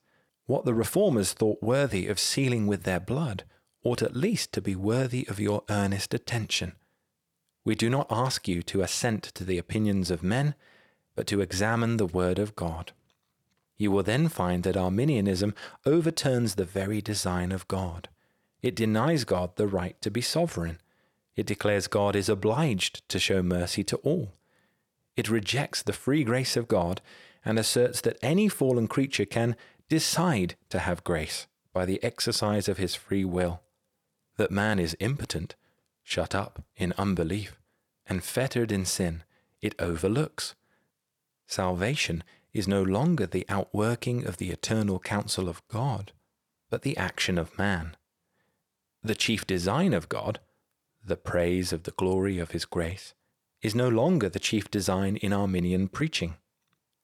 What the reformers thought worthy of sealing with their blood ought at least to be worthy of your earnest attention. We do not ask you to assent to the opinions of men, but to examine the Word of God. You will then find that Arminianism overturns the very design of God. It denies God the right to be sovereign. It declares God is obliged to show mercy to all. It rejects the free grace of God and asserts that any fallen creature can decide to have grace by the exercise of his free will, that man is impotent, shut up in unbelief. And fettered in sin, it overlooks. Salvation is no longer the outworking of the eternal counsel of God, but the action of man. The chief design of God, the praise of the glory of His grace, is no longer the chief design in Arminian preaching.